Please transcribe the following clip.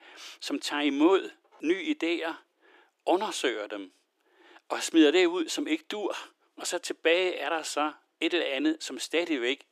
som tager imod nye idéer, undersøger dem og smider det ud, som ikke dur. Og så tilbage er der så et eller andet, som stadigvæk